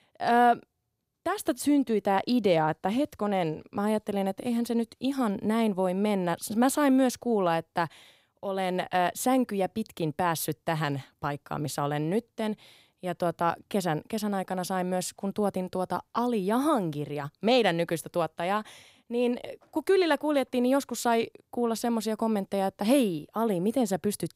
Öö, tästä syntyi tämä idea, että hetkonen, mä ajattelin, että eihän se nyt ihan näin voi mennä. Mä sain myös kuulla, että olen sänkyjä pitkin päässyt tähän paikkaan, missä olen nytten. Ja tuota, kesän, kesän, aikana sain myös, kun tuotin tuota Ali Jahangirja, meidän nykyistä tuottajaa, niin kun kylillä kuljettiin, niin joskus sai kuulla semmoisia kommentteja, että hei Ali, miten sä pystyt